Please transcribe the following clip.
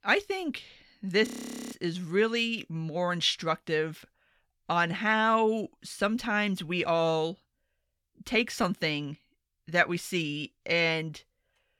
i think this case is really more instructive on how sometimes we all take something that we see and